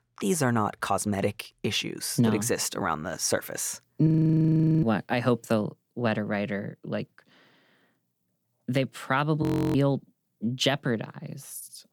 these are not cosmetic issues that no. exist around the surface no want I hope the letter writer like they probably feel jeopardized